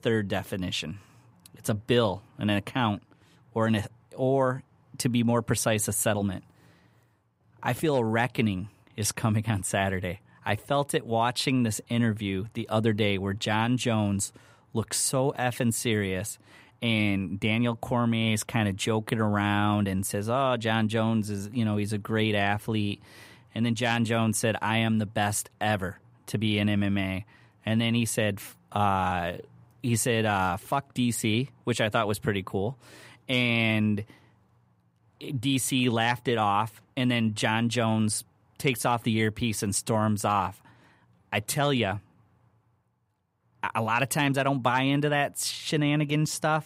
third definition. It's a bill, an account, or an or to be more precise, a settlement. I feel a reckoning is coming on Saturday. I felt it watching this interview the other day, where John Jones looks so effing serious, and Daniel Cormier is kind of joking around and says, "Oh, John Jones is you know he's a great athlete," and then John Jones said, "I am the best ever to be in MMA," and then he said. Uh, He said, uh, "Fuck DC," which I thought was pretty cool. And DC laughed it off, and then John Jones takes off the earpiece and storms off. I tell you, a-, a lot of times I don't buy into that shenanigan stuff,